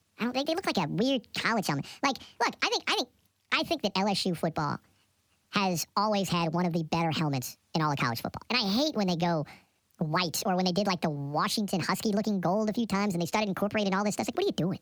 I don't they they look like a weird college helmet. Like, look, I think I think I think that LSU football has always had one of the better helmets in all of college football and i hate when they go white or when they did like the washington husky looking gold a few times and they started incorporating all this stuff it's like what are you